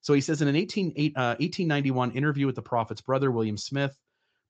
So he says in an 18, eight, uh, 1891 interview with the prophet's brother, William Smith